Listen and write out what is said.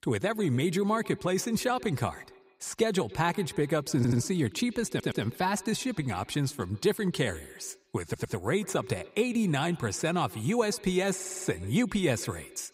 with every major marketplace and shopping cart. Schedule package pickups and see your cheapest and fastest shipping options from different carriers. With rates up to 89% off USPS and UPS rates.